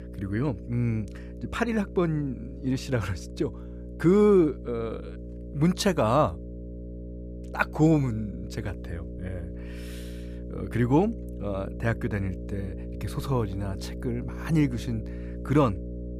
그리고요, 음, 8일 학번 이시라 그러셨죠? 그, 어, 문체가 딱 고문체 그 같아요. 예. 어, 그리고, 어, 대학교 다닐 때 이렇게 소설이나 책을 많이 읽으신 그런,